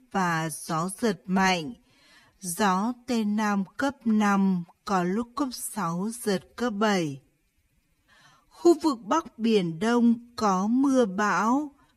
và gió giật mạnh. Gió Tây Nam cấp 5 có lúc cấp 6, giật cấp 7. Khu vực Bắc Biển Đông có mưa bão,